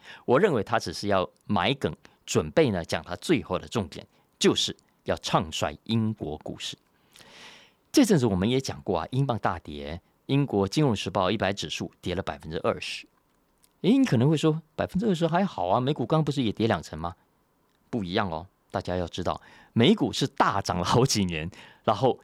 。我认为他只是要买梗，准备呢讲他最后的重点，就是要唱帅英国股市。这阵子我们也讲过啊，英镑大跌，英国金融时报一百指数跌了百分之二十。诶，你可能会说，百分之二十还好啊，美股刚刚不是也跌两成吗？不一样哦。大家要知道，美股是大涨了好几年，然后